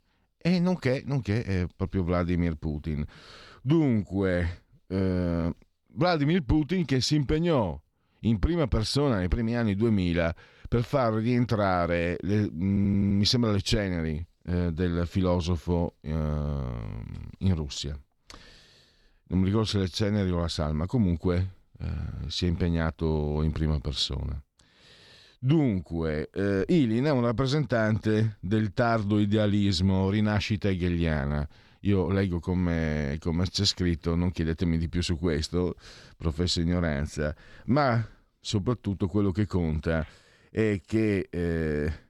e nonché, nonché è proprio Vladimir Putin dunque eh, Vladimir Putin che si impegnò in prima persona nei primi anni 2000 per far rientrare le, mi sembra le ceneri eh, del filosofo eh, in Russia non mi ricordo se le ceneri o la salma comunque eh, si è impegnato in prima persona dunque eh, Ilin è un rappresentante del tardo idealismo rinascita hegeliana io leggo come c'è scritto, non chiedetemi di più su questo, professore ignoranza, ma soprattutto quello che conta è che eh,